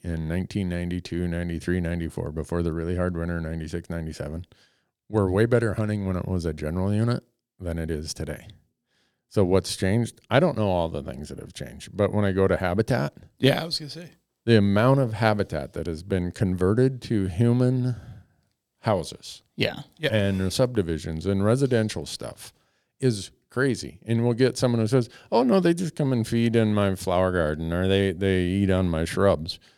93, 94, before the really hard winter in 96, 97. Were way better hunting when it was a general unit than it is today. So, what's changed? I don't know all the things that have changed, but when I go to habitat, yeah, I was going to say the amount of habitat that has been converted to human houses. Yeah, yeah. And subdivisions and residential stuff is crazy. And we'll get someone who says, "Oh no, they just come and feed in my flower garden or they they eat on my shrubs."